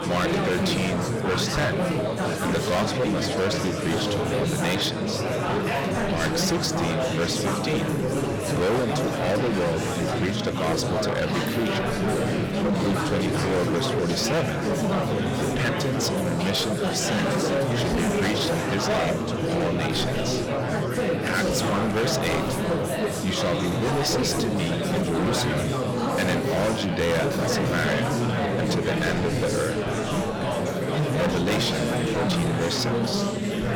mark thirteen verse ten, and the Gospel must first be preached to all the nations mark sixteen verse fifteen go into all the world and preach the gospel to every creature. Luke 24, verse 47 Repentance and remission of sins should be preached in His name to all nations. Acts 1, verse 8 You shall be witnesses to me in Jerusalem, and in all Judea and Samaria, and to the end of the earth. Revelation 14, verse 6